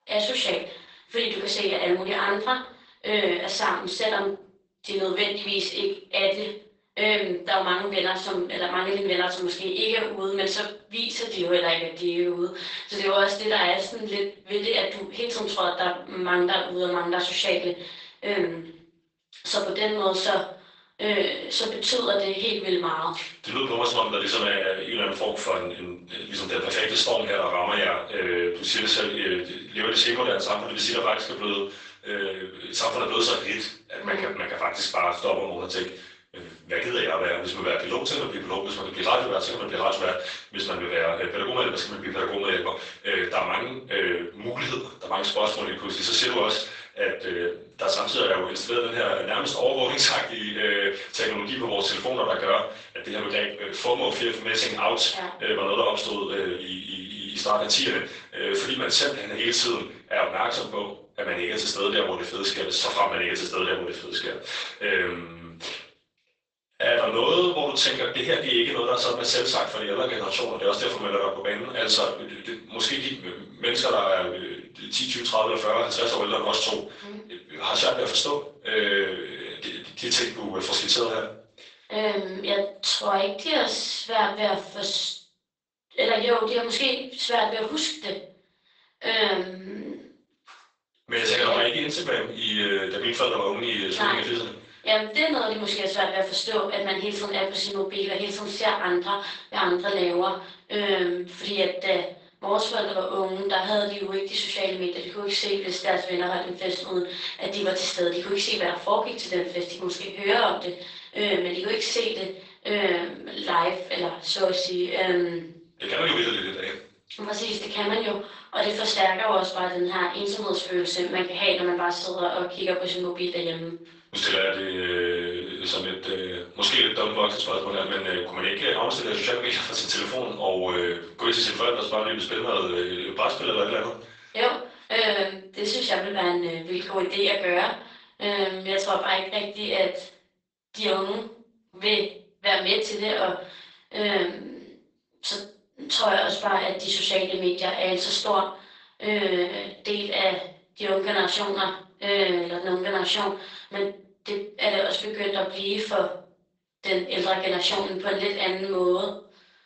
asocial, fordi du kan se, at alle mulige andre øh, er sammen, selvom de nødvendigvis ikke er det. Øh, der er jo mange, venner, som, eller mange af dine venner, som måske ikke er ude, men så viser de jo heller ikke, at de er ude. Så det er jo også det, der er sådan lidt ved det, at du hele tiden tror, at der er mange der er ude og mange der er sociale. Øh, så på den måde, så, øh, så betyder det helt vildt meget. Det lyder på mig som om, at der ligesom er uh, en eller anden form for en, en uh, ligesom den perfekte storm her, der rammer jer. Uh, du siger det selv, uh, lever i det semoderne samfund, det vil sige, at faktisk er blevet, uh, samfundet er blevet så rigt, at man, mm. kan, man kan faktisk bare stoppe om morgenen og tænke, hvad gider jeg at være, hvis man vil være pilot, så kan man blive pilot, hvis man kan blive radiovært, så kan man blive radiovært, hvis man vil være pædagogmel, så kan man blive pædagogmedhjælper. Der er mange uh, muligheder, der er mange spørgsmål lige pludselig, så ser du også at uh, der samtidig er jo installeret den her nærmest overvågningsagtige uh, teknologi på vores telefoner, der gør at det her begreb form of pervasive out ja. uh, var noget der opstod uh, i, i, i starten af 10'erne, uh, fordi man simpelthen hele tiden er opmærksom på, at man ikke er til stede der, hvor det fede sker, hvis så frem at man ikke er til stede der, hvor det fødes sker. Uh, er der noget, hvor du tænker, at det her det er ikke noget, der er sådan selvsagt for de ældre generationer? Det er også derfor, du melder dig på banen. Altså, det, det, måske de mennesker, der er uh, 10, 20, 30 eller 40, 50 år ældre end os to, mm. har svært ved at forstå uh, de ting, du får forskitteret her. Øhm, jeg tror ikke, de har svært ved at forstå. Eller jo, de har måske svært ved at huske det. Uh, Men jeg fordi tænker, der var ikke Instagram, i, da mine forældre var unge i slutningen Nej. af 80'erne. Jamen, det er noget, de måske har svært ved at forstå, at man hele tiden er på sin mobil og hele tiden ser andre, hvad andre laver. Øhm, fordi at da vores forældre var unge, der havde de jo ikke de sociale medier. De kunne ikke se, hvis deres venner holdt en fest, uden at de var til stede. De kunne ikke se, hvad der foregik til den fest. De kunne måske høre om det. Øhm, men de kunne ikke se det øhm, live, eller så at sige. Øhm, det kan man jo vidderligt lidt i dag. Præcis, det kan man jo. Og det forstærker jo også bare den her ensomhedsfølelse, man kan have, når man bare sidder og kigger på sin mobil derhjemme. Nu stiller jeg, det, er, det er sådan et måske lidt dumme voksen spørgsmål ja. her, men kunne man ikke afstille sociale medier fra sin telefon og gå ind til sine forældre og spørge, om de vil spille noget brætspil eller et eller andet? Jo, øh, det synes jeg vil være en øh, vildt god idé at gøre. Øh, jeg tror bare ikke rigtigt, at de unge vil være med til det, og øh, så tror jeg også bare, at de sociale medier er en så stor øh, del af de unge generationer, øh, eller den unge generation, men det er det også begyndt at blive for den ældre generation på en lidt anden måde.